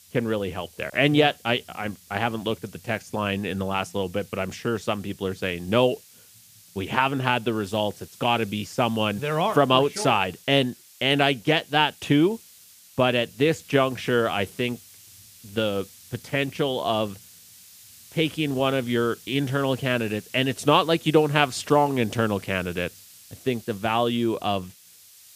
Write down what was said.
can really help there and yet i i'm i haven't looked at the text line in the last little bit but i'm sure some people are saying no we haven't had the results it's got to be someone there are, from outside sure. and and I get that too. But at this juncture, I think the potential of taking one of your internal candidates, and it's not like you don't have strong internal candidates. I think the value of